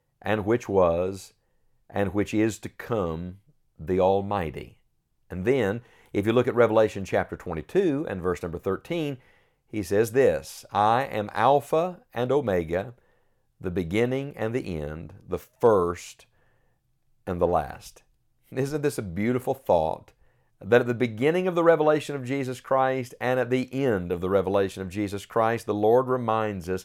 and which was, and which is to come, the Almighty. And then, if you look at Revelation chapter 22 and verse number 13, he says this, I am alpha and omega, the beginning and the end, the first and the last. Isn't this a beautiful thought? That at the beginning of the revelation of Jesus Christ and at the end of the revelation of Jesus Christ, the Lord reminds us